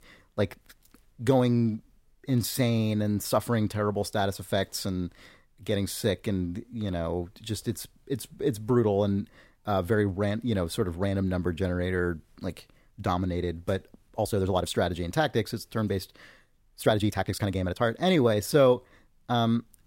like going insane and suffering terrible status effects and getting sick and you know just it's it's it's brutal and uh, very ran you know sort of random number generator like dominated, but. Also, there's a lot of strategy and tactics. It's turn-based strategy tactics kind of game at its heart. Anyway, so um,